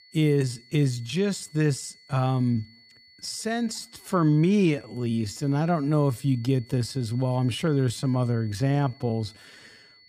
is is just this um sensed for me at least, and I don't know if you get this as well. I'm sure there's some other examples.